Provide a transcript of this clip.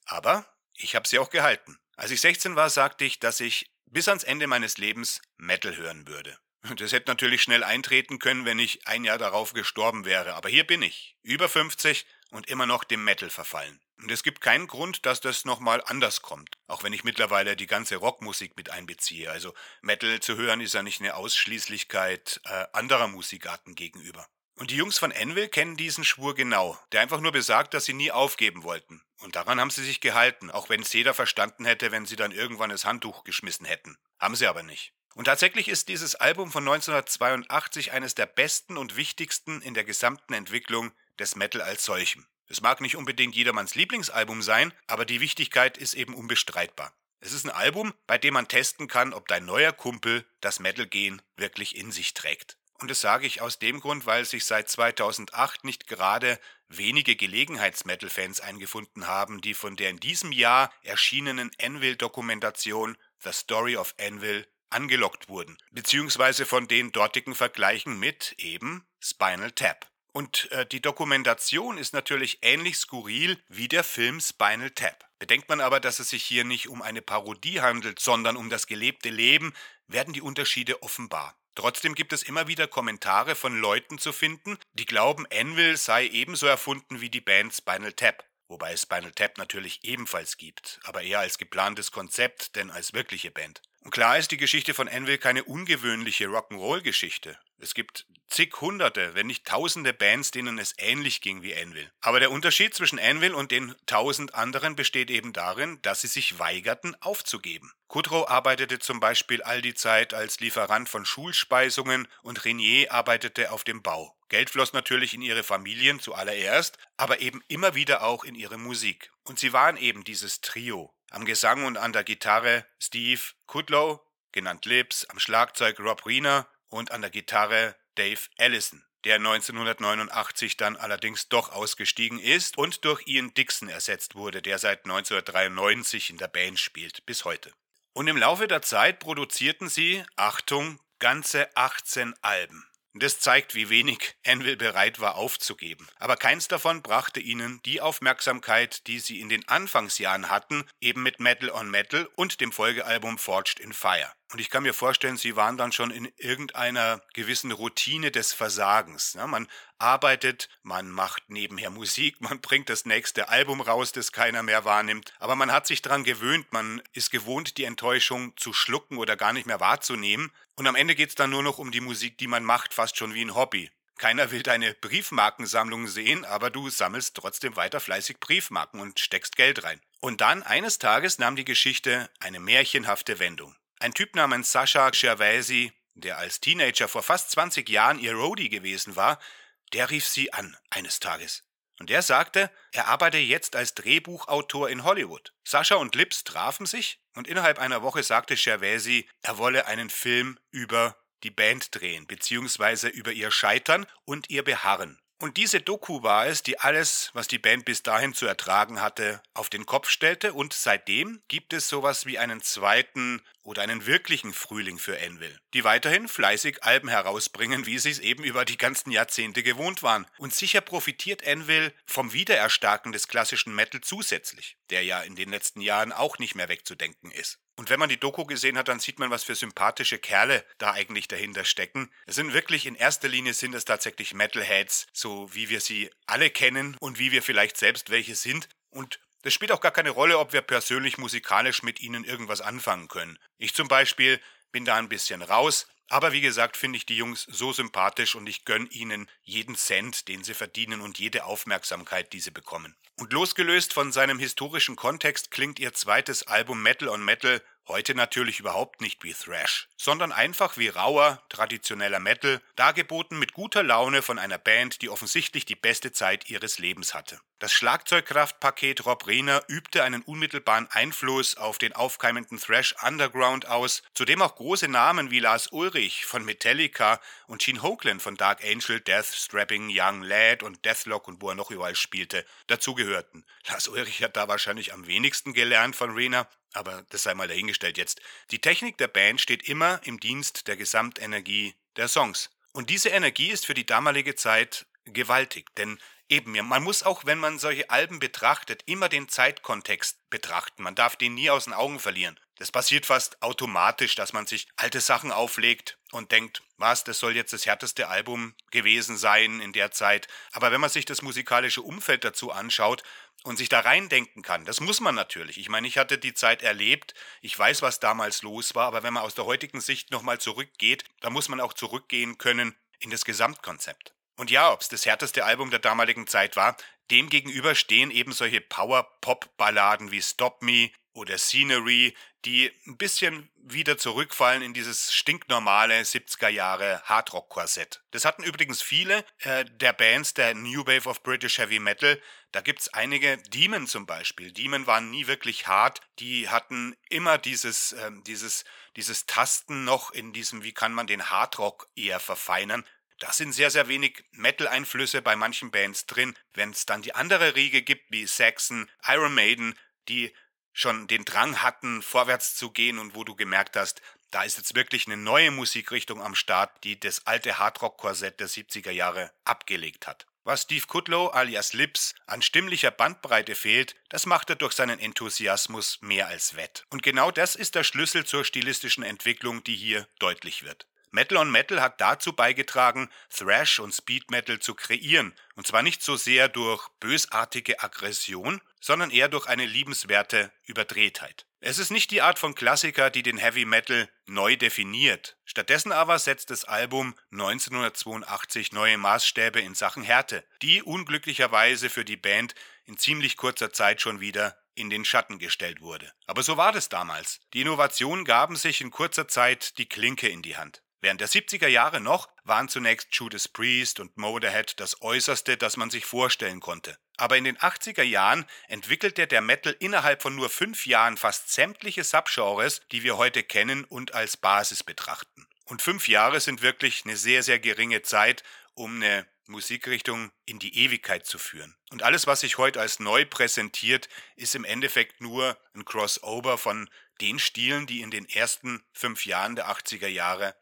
Aber ich habe sie auch gehalten. Als ich 16 war, sagte ich, dass ich bis ans Ende meines Lebens Metal hören würde. Das hätte natürlich schnell eintreten können, wenn ich ein Jahr darauf gestorben wäre. Aber hier bin ich. Über 50. Und immer noch dem Metal verfallen. Und es gibt keinen Grund, dass das nochmal anders kommt. Auch wenn ich mittlerweile die ganze Rockmusik mit einbeziehe. Also Metal zu hören ist ja nicht eine Ausschließlichkeit äh, anderer Musikarten gegenüber. Und die Jungs von envy kennen diesen Schwur genau. Der einfach nur besagt, dass sie nie aufgeben wollten. Und daran haben sie sich gehalten. Auch wenn es jeder verstanden hätte, wenn sie dann irgendwann das Handtuch geschmissen hätten. Haben sie aber nicht. Und tatsächlich ist dieses Album von 1982 eines der besten und wichtigsten in der gesamten Entwicklung des Metal als solchen. Es mag nicht unbedingt jedermanns Lieblingsalbum sein, aber die Wichtigkeit ist eben unbestreitbar. Es ist ein Album, bei dem man testen kann, ob dein neuer Kumpel das Metal-Gen wirklich in sich trägt. Und das sage ich aus dem Grund, weil sich seit 2008 nicht gerade wenige Gelegenheits-Metal-Fans eingefunden haben, die von der in diesem Jahr erschienenen Anvil-Dokumentation The Story of Anvil angelockt wurden, beziehungsweise von den dortigen Vergleichen mit eben Spinal Tap. Und äh, die Dokumentation ist natürlich ähnlich skurril wie der Film Spinal Tap. Bedenkt man aber, dass es sich hier nicht um eine Parodie handelt, sondern um das gelebte Leben, werden die Unterschiede offenbar. Trotzdem gibt es immer wieder Kommentare von Leuten zu finden, die glauben, Anvil sei ebenso erfunden wie die Band Spinal Tap. Wobei es Spinal Tap natürlich ebenfalls gibt, aber eher als geplantes Konzept, denn als wirkliche Band. Und klar ist die Geschichte von Anvil keine ungewöhnliche Rock'n'Roll-Geschichte. Es gibt zig hunderte, wenn nicht tausende Bands, denen es ähnlich ging wie Anvil. Aber der Unterschied zwischen Anvil und den tausend anderen besteht eben darin, dass sie sich weigerten aufzugeben. Kudrow arbeitete zum Beispiel all die Zeit als Lieferant von Schulspeisungen und Renier arbeitete auf dem Bau. Geld floss natürlich in ihre Familien zuallererst, aber eben immer wieder auch in ihre Musik. Und sie waren eben dieses Trio. Am Gesang und an der Gitarre Steve Kudlow, genannt Lips, am Schlagzeug Rob Reiner und an der Gitarre Dave Allison, der 1989 dann allerdings doch ausgestiegen ist und durch Ian Dixon ersetzt wurde, der seit 1993 in der Band spielt bis heute. Und im Laufe der Zeit produzierten sie, Achtung, ganze 18 Alben. Das zeigt, wie wenig Anvil bereit war aufzugeben. Aber keins davon brachte ihnen die Aufmerksamkeit, die sie in den Anfangsjahren hatten, eben mit Metal on Metal und dem Folgealbum Forged in Fire. Und ich kann mir vorstellen, sie waren dann schon in irgendeiner gewissen Routine des Versagens. Ja, man arbeitet, man macht nebenher Musik, man bringt das nächste Album raus, das keiner mehr wahrnimmt. Aber man hat sich daran gewöhnt, man ist gewohnt, die Enttäuschung zu schlucken oder gar nicht mehr wahrzunehmen. Und am Ende geht es dann nur noch um die Musik, die man macht, fast schon wie ein Hobby. Keiner will deine Briefmarkensammlung sehen, aber du sammelst trotzdem weiter fleißig Briefmarken und steckst Geld rein. Und dann eines Tages nahm die Geschichte eine märchenhafte Wendung. Ein Typ namens Sascha gervasi der als Teenager vor fast 20 Jahren ihr Roadie gewesen war, der rief sie an eines Tages. Und er sagte, er arbeite jetzt als Drehbuchautor in Hollywood. Sascha und Lips trafen sich und innerhalb einer Woche sagte gervasi er wolle einen Film über die Band drehen, beziehungsweise über ihr Scheitern und ihr Beharren. Und diese Doku war es, die alles, was die Band bis dahin zu ertragen hatte, auf den Kopf stellte und seitdem gibt es sowas wie einen zweiten... Oder einen wirklichen Frühling für Anvil, die weiterhin fleißig Alben herausbringen, wie sie es eben über die ganzen Jahrzehnte gewohnt waren. Und sicher profitiert Anvil vom Wiedererstarken des klassischen Metal zusätzlich, der ja in den letzten Jahren auch nicht mehr wegzudenken ist. Und wenn man die Doku gesehen hat, dann sieht man, was für sympathische Kerle da eigentlich dahinter stecken. Es sind wirklich in erster Linie sind es tatsächlich Metalheads, so wie wir sie alle kennen und wie wir vielleicht selbst welche sind und das spielt auch gar keine Rolle, ob wir persönlich musikalisch mit ihnen irgendwas anfangen können. Ich zum Beispiel bin da ein bisschen raus, aber wie gesagt finde ich die Jungs so sympathisch und ich gönn ihnen jeden Cent, den sie verdienen und jede Aufmerksamkeit, die sie bekommen. Und losgelöst von seinem historischen Kontext klingt ihr zweites Album Metal on Metal. Heute natürlich überhaupt nicht wie Thrash, sondern einfach wie rauer, traditioneller Metal, dargeboten mit guter Laune von einer Band, die offensichtlich die beste Zeit ihres Lebens hatte. Das Schlagzeugkraftpaket Rob Rehner übte einen unmittelbaren Einfluss auf den aufkeimenden Thrash Underground aus, zu dem auch große Namen wie Lars Ulrich von Metallica und Gene Hoakland von Dark Angel, Death Strapping, Young Lad und Deathlock und wo er noch überall spielte, dazu gehörten. Lars Ulrich hat da wahrscheinlich am wenigsten gelernt von Rehner. Aber das sei mal dahingestellt jetzt. Die Technik der Band steht immer im Dienst der Gesamtenergie der Songs. Und diese Energie ist für die damalige Zeit gewaltig, denn. Eben, man muss auch, wenn man solche Alben betrachtet, immer den Zeitkontext betrachten. Man darf den nie aus den Augen verlieren. Das passiert fast automatisch, dass man sich alte Sachen auflegt und denkt, was, das soll jetzt das härteste Album gewesen sein in der Zeit. Aber wenn man sich das musikalische Umfeld dazu anschaut und sich da reindenken kann, das muss man natürlich. Ich meine, ich hatte die Zeit erlebt, ich weiß, was damals los war, aber wenn man aus der heutigen Sicht nochmal zurückgeht, da muss man auch zurückgehen können in das Gesamtkonzept. Und ja, ob es das härteste Album der damaligen Zeit war, dem gegenüber stehen eben solche Power-Pop-Balladen wie Stop Me oder Scenery, die ein bisschen wieder zurückfallen in dieses stinknormale 70 er jahre hardrock korsett Das hatten übrigens viele äh, der Bands der New Wave of British Heavy Metal. Da gibt es einige, Demon zum Beispiel. Demon waren nie wirklich hart. Die hatten immer dieses, äh, dieses, dieses Tasten noch in diesem, wie kann man den Hardrock eher verfeinern, das sind sehr, sehr wenig Metal-Einflüsse bei manchen Bands drin, wenn es dann die andere Riege gibt wie Saxon, Iron Maiden, die schon den Drang hatten, vorwärts zu gehen und wo du gemerkt hast, da ist jetzt wirklich eine neue Musikrichtung am Start, die das alte Hardrock-Korsett der 70er Jahre abgelegt hat. Was Steve Kudlow alias Lips an stimmlicher Bandbreite fehlt, das macht er durch seinen Enthusiasmus mehr als wett. Und genau das ist der Schlüssel zur stilistischen Entwicklung, die hier deutlich wird. Metal on Metal hat dazu beigetragen, Thrash und Speed Metal zu kreieren, und zwar nicht so sehr durch bösartige Aggression, sondern eher durch eine liebenswerte Überdrehtheit. Es ist nicht die Art von Klassiker, die den Heavy Metal neu definiert. Stattdessen aber setzt das Album 1982 neue Maßstäbe in Sachen Härte, die unglücklicherweise für die Band in ziemlich kurzer Zeit schon wieder in den Schatten gestellt wurde. Aber so war das damals. Die Innovationen gaben sich in kurzer Zeit die Klinke in die Hand. Während der 70er Jahre noch waren zunächst Judas Priest und Motorhead das Äußerste, das man sich vorstellen konnte. Aber in den 80er Jahren entwickelte der Metal innerhalb von nur fünf Jahren fast sämtliche Subgenres, die wir heute kennen und als Basis betrachten. Und fünf Jahre sind wirklich eine sehr, sehr geringe Zeit, um eine Musikrichtung in die Ewigkeit zu führen. Und alles, was sich heute als neu präsentiert, ist im Endeffekt nur ein Crossover von den Stilen, die in den ersten fünf Jahren der 80er Jahre